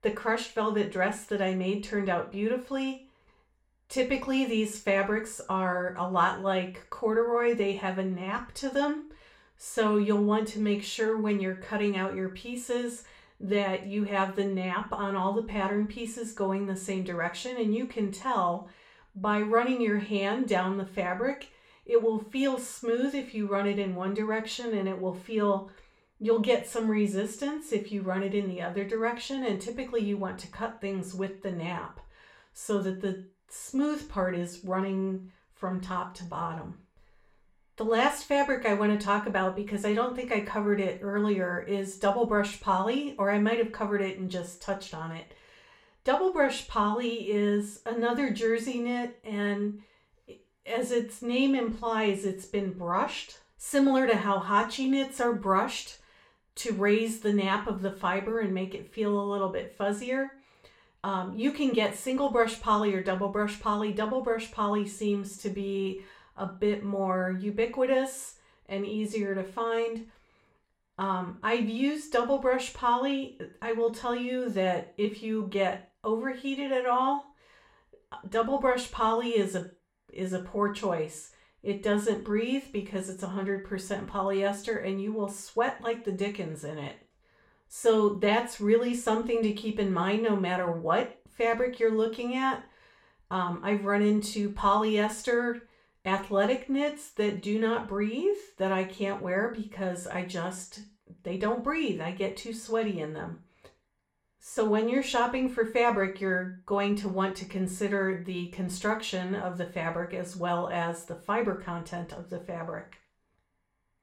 The crushed velvet dress that I made turned out beautifully. Typically, these fabrics are a lot like corduroy, they have a nap to them. So, you'll want to make sure when you're cutting out your pieces that you have the nap on all the pattern pieces going the same direction. And you can tell by running your hand down the fabric. It will feel smooth if you run it in one direction, and it will feel you'll get some resistance if you run it in the other direction. And typically, you want to cut things with the nap so that the smooth part is running from top to bottom. The last fabric I want to talk about, because I don't think I covered it earlier, is double brush poly, or I might have covered it and just touched on it. Double brush poly is another jersey knit, and as its name implies, it's been brushed similar to how Hachi knits are brushed to raise the nap of the fiber and make it feel a little bit fuzzier. Um, you can get single brush poly or double brush poly. Double brush poly seems to be a bit more ubiquitous and easier to find. Um, I've used double brush poly. I will tell you that if you get overheated at all, double brush poly is a is a poor choice. It doesn't breathe because it's 100% polyester and you will sweat like the Dickens in it. So that's really something to keep in mind no matter what fabric you're looking at. Um, I've run into polyester athletic knits that do not breathe that I can't wear because I just, they don't breathe. I get too sweaty in them. So, when you're shopping for fabric, you're going to want to consider the construction of the fabric as well as the fiber content of the fabric.